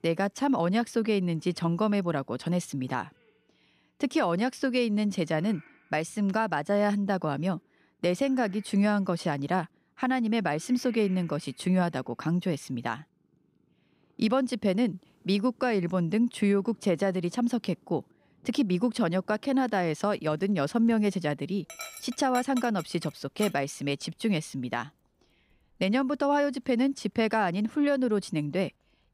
내가 참 언약 속에 있는지 점검해 보라고 전했습니다. 특히 언약 속에 있는 제자는 말씀과 맞아야 한다고 하며 내 생각이 중요한 것이 아니라 하나님의 말씀 속에 있는 것이 중요하다고 강조했습니다. 이번 집회는 미국과 일본 등 주요국 제자들이 참석했고 특히 미국 전역과 캐나다에서 86명의 제자들이 시차와 상관없이 접속해 말씀에 집중했습니다. 내년부터 화요 집회는 집회가 아닌 훈련으로 진행돼